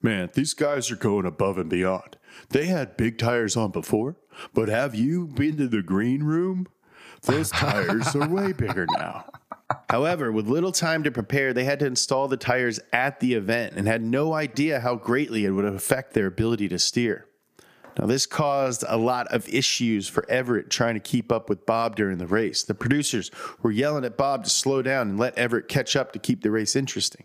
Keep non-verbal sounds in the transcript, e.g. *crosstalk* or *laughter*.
Man, these guys are going above and beyond. They had big tires on before, but have you been to the green room? Those tires *laughs* are way bigger now. *laughs* However, with little time to prepare, they had to install the tires at the event and had no idea how greatly it would affect their ability to steer. Now, this caused a lot of issues for Everett trying to keep up with Bob during the race. The producers were yelling at Bob to slow down and let Everett catch up to keep the race